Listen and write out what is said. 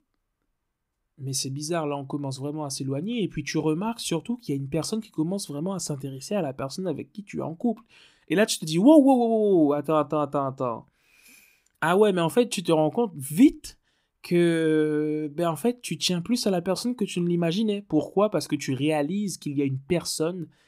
mais c'est bizarre, là on commence vraiment à s'éloigner et puis tu remarques surtout qu'il y a une personne qui commence vraiment à s'intéresser à la personne avec qui tu es en couple. Et là tu te dis, waouh, waouh, waouh, wow, attends, attends, attends. Ah ouais, mais en fait tu te rends compte vite que ben en fait tu tiens plus à la personne que tu ne l'imaginais pourquoi parce que tu réalises qu'il y a une personne